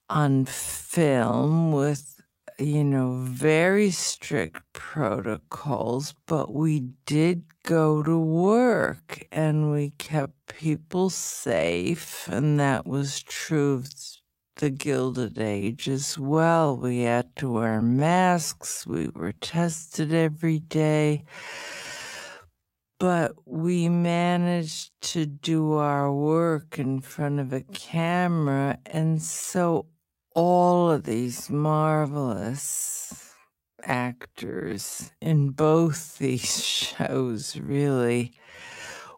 on film with, you know, very strict protocols. But we did go to work, and we kept people safe, and that was true of the Gilded Age as well. We had to wear masks, we were tested every day, but we managed to do our work in front of a camera. And so, all of these marvelous actors in both these shows really